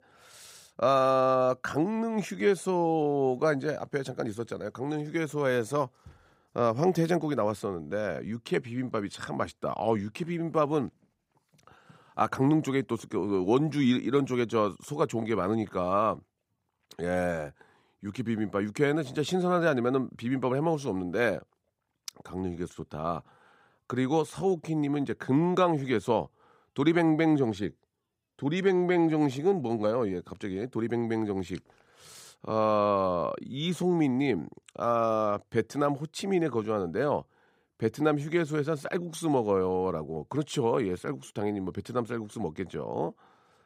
강릉 휴게소가, 이제, 앞에 잠깐 있었잖아요. 강릉 휴게소에서, 어, 황태해장국이 나왔었는데, 육회 비빔밥이 참 맛있다. 어, 육회 비빔밥은, 아, 강릉 쪽에 또, 원주 이런 쪽에, 저, 소가 좋은 게 많으니까, 예, 육회 비빔밥. 육회는 진짜 신선하지 않으면 은 비빔밥을 해 먹을 수 없는데, 강릉 휴게소 좋다. 그리고 서우키님은 이제 금강 휴게소 도리뱅뱅 정식, 도리뱅뱅 정식은 뭔가요? 예, 갑자기 도리뱅뱅 정식. 아 이송미님 아 베트남 호치민에 거주하는데요. 베트남 휴게소에서 쌀국수 먹어요라고. 그렇죠, 예, 쌀국수 당연히 뭐 베트남 쌀국수 먹겠죠.